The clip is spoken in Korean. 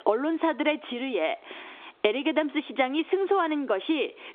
언론사들의 질의에. 에릭에덤스 시장이 승소하는 것이